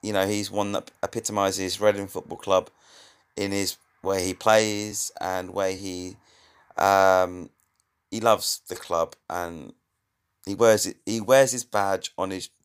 you know he's one that epitomizes Reading Football Club in his way he plays and way he, um, he loves the club and he wears he wears his badge on his